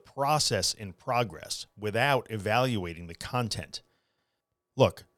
process in progress without evaluating the content. Look,